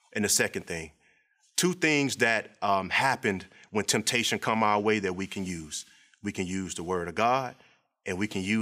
and the second thing, two things that um, happened when temptation come our way that we can use. we can use the word of god and we can